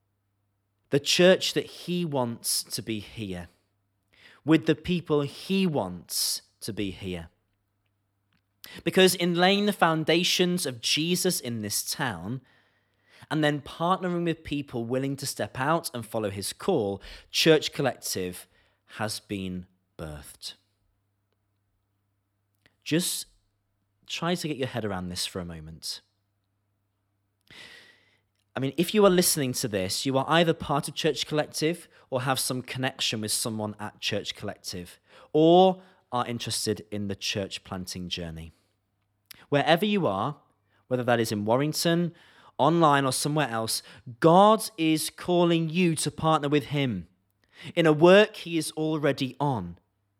the church that he wants to be here with the people he wants to be here because in laying the foundations of Jesus in this town and then partnering with people willing to step out and follow his call Church Collective has been Birthed. Just try to get your head around this for a moment. I mean, if you are listening to this, you are either part of Church Collective or have some connection with someone at Church Collective or are interested in the church planting journey. Wherever you are, whether that is in Warrington, online, or somewhere else, God is calling you to partner with Him in a work He is already on.